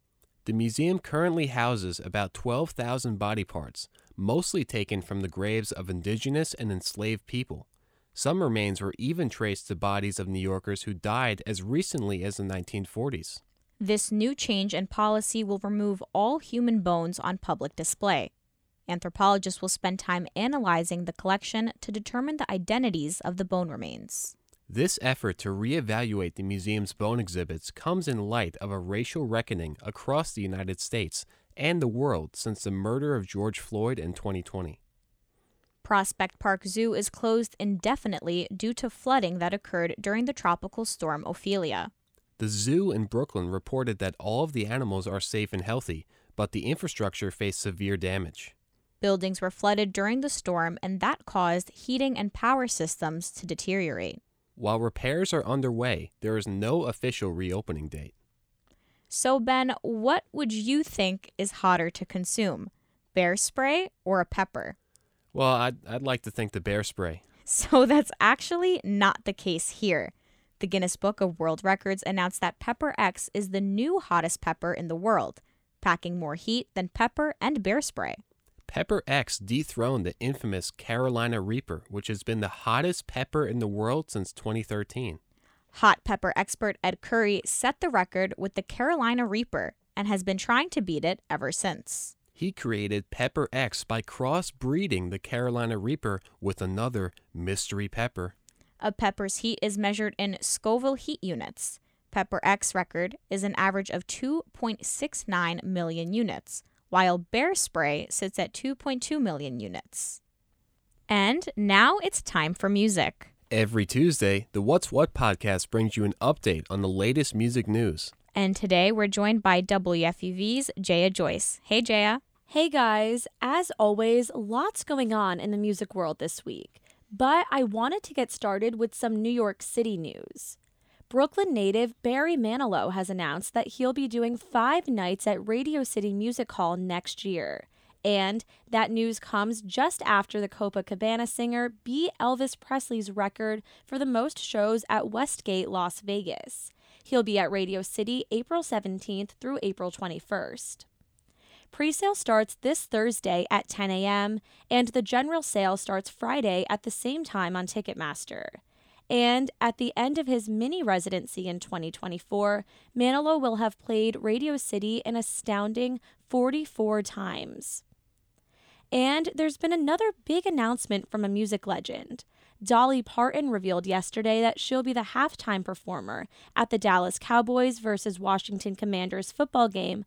The museum currently houses about 12,000 body parts, mostly taken from the graves of indigenous and enslaved people. Some remains were even traced to bodies of New Yorkers who died as recently as the 1940s. This new change in policy will remove all human bones on public display. Anthropologists will spend time analyzing the collection to determine the identities of the bone remains. This effort to reevaluate the museum's bone exhibits comes in light of a racial reckoning across the United States and the world since the murder of George Floyd in 2020. Prospect Park Zoo is closed indefinitely due to flooding that occurred during the tropical storm Ophelia. The zoo in Brooklyn reported that all of the animals are safe and healthy, but the infrastructure faced severe damage. Buildings were flooded during the storm, and that caused heating and power systems to deteriorate. While repairs are underway, there is no official reopening date. So, Ben, what would you think is hotter to consume? Bear spray or a pepper? Well, I'd, I'd like to think the bear spray. So, that's actually not the case here. The Guinness Book of World Records announced that Pepper X is the new hottest pepper in the world, packing more heat than pepper and bear spray. Pepper X dethroned the infamous Carolina Reaper, which has been the hottest pepper in the world since 2013. Hot pepper expert Ed Curry set the record with the Carolina Reaper and has been trying to beat it ever since. He created Pepper X by cross breeding the Carolina Reaper with another mystery pepper. A pepper's heat is measured in Scoville heat units. Pepper X record is an average of 2.69 million units. While Bear Spray sits at 2.2 million units. And now it's time for music. Every Tuesday, the What's What podcast brings you an update on the latest music news. And today we're joined by WFUV's Jaya Joyce. Hey, Jaya. Hey, guys. As always, lots going on in the music world this week, but I wanted to get started with some New York City news brooklyn native barry manilow has announced that he'll be doing five nights at radio city music hall next year and that news comes just after the copacabana singer b elvis presley's record for the most shows at westgate las vegas he'll be at radio city april 17th through april 21st pre-sale starts this thursday at 10 a.m and the general sale starts friday at the same time on ticketmaster and at the end of his mini-residency in 2024, Manilow will have played Radio City an astounding 44 times. And there's been another big announcement from a music legend. Dolly Parton revealed yesterday that she'll be the halftime performer at the Dallas Cowboys versus Washington Commanders football game